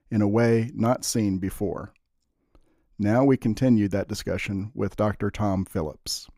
in a way not seen before. Now we continued that discussion with Dr. Tom Phillips.